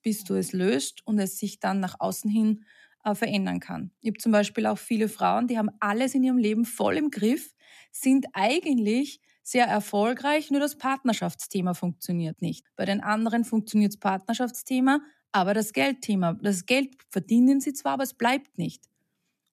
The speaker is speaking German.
bis du es löst und es sich dann nach außen hin. Verändern kann. Ich habe zum Beispiel auch viele Frauen, die haben alles in ihrem Leben voll im Griff, sind eigentlich sehr erfolgreich, nur das Partnerschaftsthema funktioniert nicht. Bei den anderen funktioniert das Partnerschaftsthema, aber das Geldthema. Das Geld verdienen sie zwar, aber es bleibt nicht.